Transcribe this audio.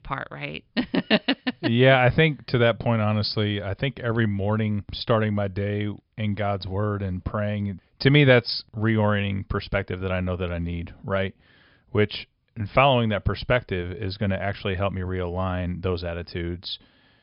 part, right? yeah, I think to that point, honestly, I think every morning starting my day in God's word and praying, to me, that's reorienting perspective that I know that I need, right? Which, in following that perspective, is going to actually help me realign those attitudes